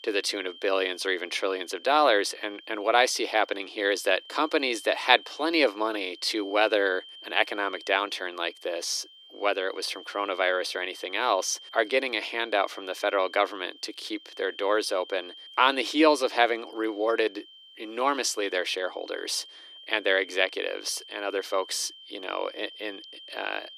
To the tune of billions or even trillions of dollars, and, and what I see happening here is that companies that had plenty of money to weather an economic downturn like this, whether it was from coronavirus or anything else, are getting a handout from the federal government to keep their doors open on the heels of having rewarded enormously their shareholders and their executives and other folks, you know,